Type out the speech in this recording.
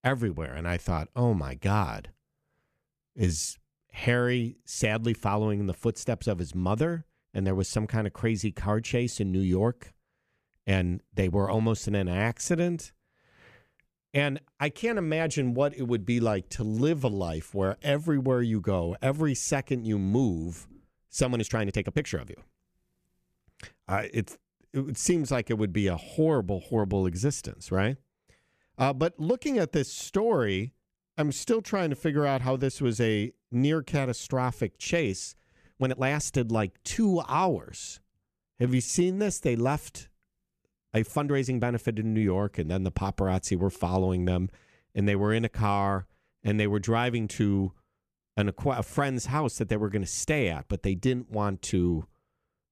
Everywhere. And I thought, oh my God, is Harry sadly following in the footsteps of his mother? And there was some kind of crazy car chase in New York and they were almost in an accident. And I can't imagine what it would be like to live a life where everywhere you go, every second you move, someone is trying to take a picture of you. Uh, it, it seems like it would be a horrible, horrible existence, right? Uh, but looking at this story, I'm still trying to figure out how this was a near catastrophic chase when it lasted like two hours. Have you seen this? They left a fundraising benefit in New York, and then the paparazzi were following them, and they were in a car, and they were driving to an aqua- a friend's house that they were going to stay at, but they didn't want to